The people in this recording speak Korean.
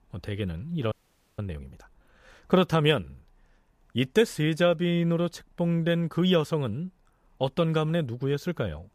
대개는 이런 내용입니다. 그렇다면 이때 스자빈으로 책봉된 그 여성은 어떤 가문의 누구였을까요?